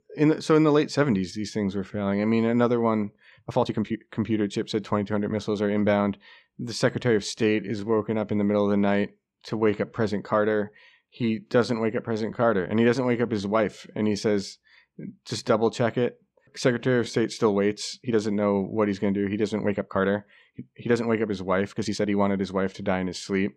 in the, so in the late '70s, these things were failing. I mean, another one, a faulty compu- computer chip said 2,200 missiles are inbound. The Secretary of State is woken up in the middle of the night to wake up President Carter. He doesn't wake up President Carter, and he doesn't wake up his wife, and he says. Just double check it. Secretary of State still waits. He doesn't know what he's gonna do. He doesn't wake up Carter. He, he doesn't wake up his wife because he said he wanted his wife to die in his sleep.